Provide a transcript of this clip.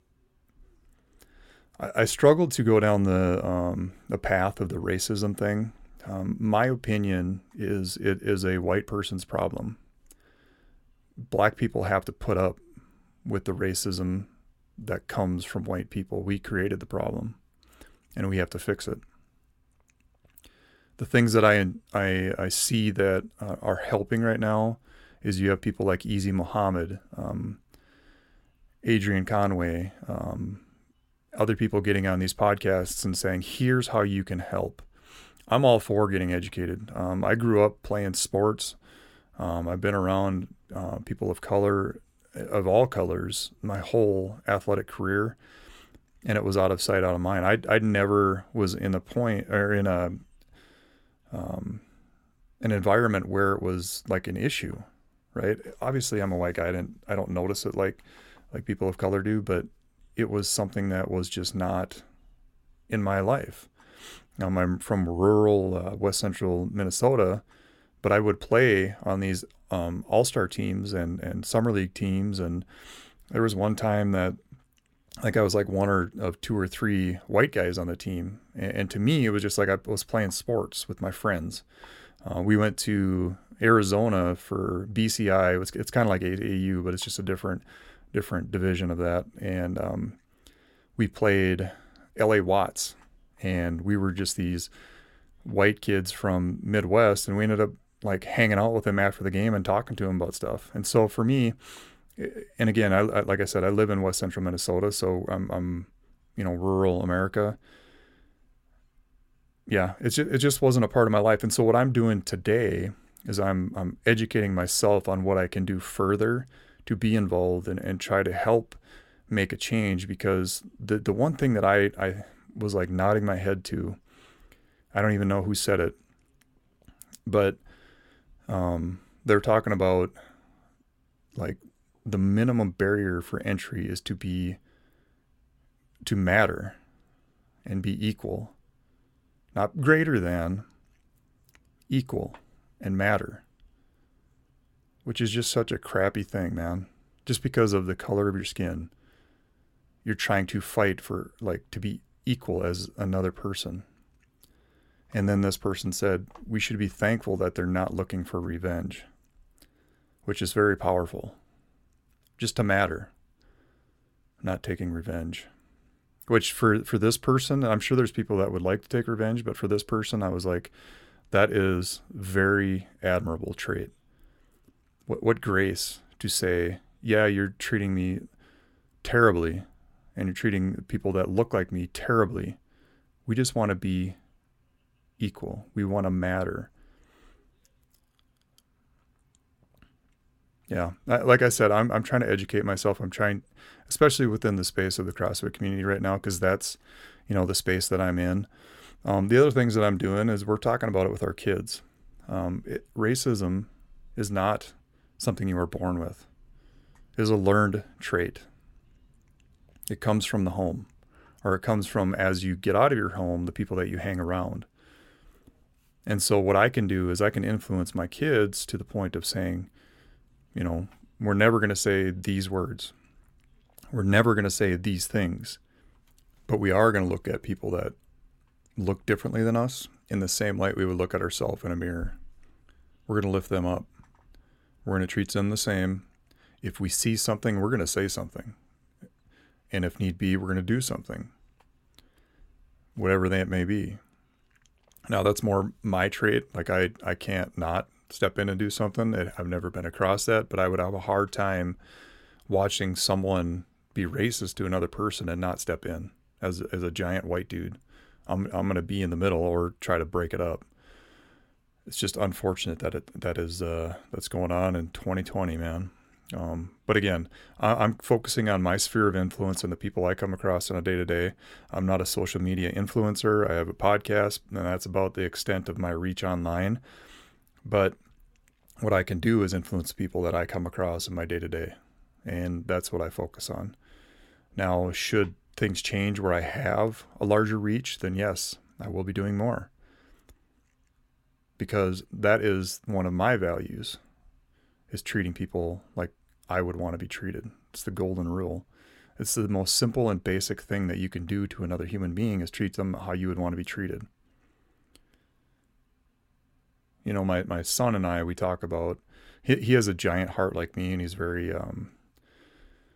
I struggled to go down the um, the path of the racism thing. Um, my opinion is it is a white person's problem. Black people have to put up with the racism that comes from white people. We created the problem, and we have to fix it. The things that I I, I see that uh, are helping right now is you have people like Easy Muhammad, um, Adrian Conway. Um, other people getting on these podcasts and saying, "Here's how you can help." I'm all for getting educated. Um, I grew up playing sports. Um, I've been around uh, people of color, of all colors, my whole athletic career, and it was out of sight, out of mind. I never was in the point or in a um, an environment where it was like an issue, right? Obviously, I'm a white guy. I didn't. I don't notice it like like people of color do, but. It was something that was just not in my life. Now, I'm from rural uh, west central Minnesota, but I would play on these um, all star teams and and summer league teams. And there was one time that like I was like one or of uh, two or three white guys on the team, and, and to me it was just like I was playing sports with my friends. Uh, we went to Arizona for BCI. It's, it's kind of like AU, but it's just a different. Different division of that, and um, we played L.A. Watts, and we were just these white kids from Midwest, and we ended up like hanging out with them after the game and talking to them about stuff. And so for me, and again, I, I, like I said, I live in West Central Minnesota, so I'm, I'm you know, rural America. Yeah, it's just, it just wasn't a part of my life. And so what I'm doing today is I'm I'm educating myself on what I can do further. To be involved and, and try to help make a change. Because the, the one thing that I, I was like nodding my head to, I don't even know who said it, but um, they're talking about like the minimum barrier for entry is to be, to matter and be equal, not greater than equal and matter which is just such a crappy thing man just because of the color of your skin you're trying to fight for like to be equal as another person and then this person said we should be thankful that they're not looking for revenge which is very powerful just to matter not taking revenge which for for this person i'm sure there's people that would like to take revenge but for this person i was like that is very admirable trait what what grace to say? Yeah, you're treating me terribly, and you're treating people that look like me terribly. We just want to be equal. We want to matter. Yeah, I, like I said, I'm I'm trying to educate myself. I'm trying, especially within the space of the CrossFit community right now, because that's, you know, the space that I'm in. Um, the other things that I'm doing is we're talking about it with our kids. Um, it, racism is not. Something you were born with it is a learned trait. It comes from the home or it comes from as you get out of your home, the people that you hang around. And so, what I can do is I can influence my kids to the point of saying, you know, we're never going to say these words, we're never going to say these things, but we are going to look at people that look differently than us in the same light we would look at ourselves in a mirror. We're going to lift them up. We're going to treat them the same. If we see something, we're going to say something. And if need be, we're going to do something. Whatever that may be. Now, that's more my trait. Like, I, I can't not step in and do something. I've never been across that, but I would have a hard time watching someone be racist to another person and not step in as, as a giant white dude. I'm, I'm going to be in the middle or try to break it up. It's just unfortunate that it, that is uh, that's going on in 2020, man. Um, but again, I, I'm focusing on my sphere of influence and the people I come across on a day to day. I'm not a social media influencer. I have a podcast, and that's about the extent of my reach online. But what I can do is influence the people that I come across in my day to day, and that's what I focus on. Now, should things change where I have a larger reach, then yes, I will be doing more because that is one of my values is treating people like I would want to be treated it's the golden rule it's the most simple and basic thing that you can do to another human being is treat them how you would want to be treated you know my my son and I we talk about he he has a giant heart like me and he's very um